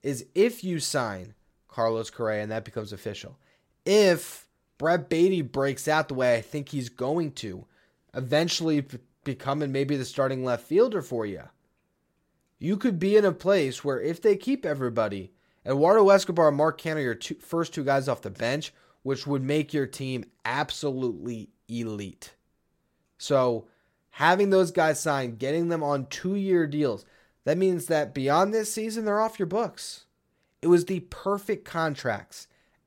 is, if you sign Carlos Correa and that becomes official, if Brett Beatty breaks out the way I think he's going to, eventually becoming maybe the starting left fielder for you. You could be in a place where if they keep everybody, and Eduardo Escobar and Mark Canna are your two, first two guys off the bench, which would make your team absolutely elite. So, having those guys signed, getting them on two year deals, that means that beyond this season, they're off your books. It was the perfect contracts